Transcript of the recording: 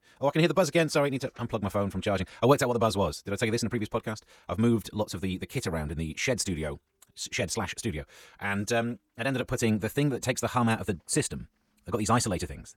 Oh, I can hear the buzz again. Sorry, I need to unplug my phone from charging. I worked out what the buzz was. Did I tell you this in a previous podcast? I've moved lots of the the kit around in the shed studio, sh- shed slash studio, and. um I'd ended up putting the thing that takes the hum out of the system. I've got these isolator things,